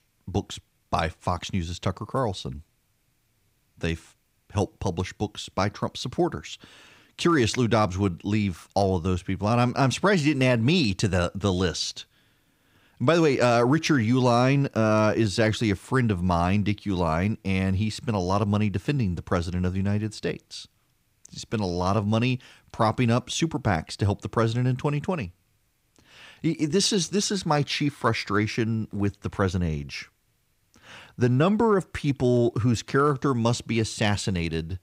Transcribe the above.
books by Fox News' Tucker Carlson, they've helped publish books by Trump supporters. Curious Lou Dobbs would leave all of those people out. I'm, I'm surprised he didn't add me to the, the list. And by the way, uh, Richard Uline uh, is actually a friend of mine, Dick Uline, and he spent a lot of money defending the President of the United States. He spent a lot of money propping up super PACs to help the president in 2020. this is this is my chief frustration with the present age. The number of people whose character must be assassinated